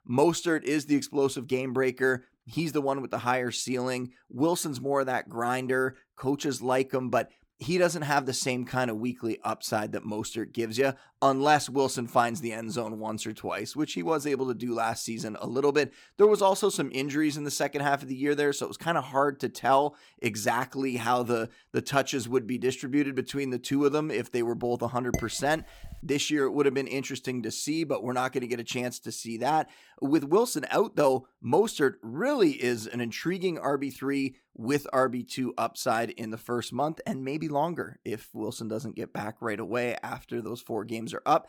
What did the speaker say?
Mostert is the explosive game breaker. He's the one with the higher ceiling. Wilson's more of that grinder. Coaches like him, but he doesn't have the same kind of weekly upside that Mostert gives you unless Wilson finds the end zone once or twice, which he was able to do last season a little bit. There was also some injuries in the second half of the year there, so it was kind of hard to tell exactly how the, the touches would be distributed between the two of them if they were both 100%. This year, it would have been interesting to see, but we're not going to get a chance to see that. With Wilson out, though, Mostert really is an intriguing RB3 with RB2 upside in the first month and maybe longer if Wilson doesn't get back right away after those four games are up.